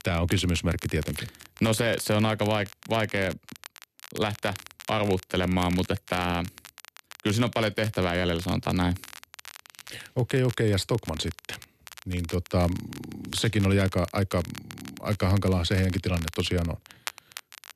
Tämä on kysymysmerkki tietenkin. No se, se on aika vaikea lähteä arvuttelemaan, mutta että, kyllä siinä on paljon tehtävää jäljellä, sanotaan näin. Okei, okay, okei. Okay, ja Stockman sitten. Niin tota, sekin oli aika... aika aika hankalaa se heidänkin tilanne tosiaan on.